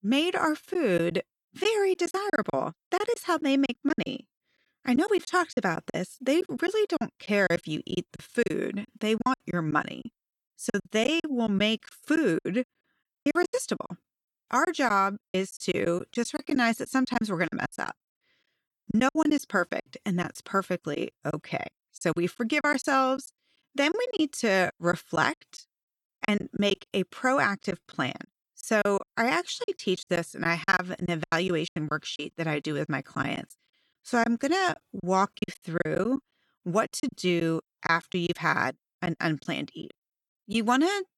made our food very desirable. That is how they make money. I know we've talked about this. They really don't care if you eat the food, they want your money. So, they will make food irresistible. Our job is to just recognize that sometimes we're going to mess up. No one is perfect, and that's perfectly okay. So, we forgive ourselves. Then we need to reflect and make a proactive plan. So, I actually teach this, and I have an evaluation worksheet that I do with my clients. So, I'm going to walk you through what to do after you've had an unplanned eat. You want to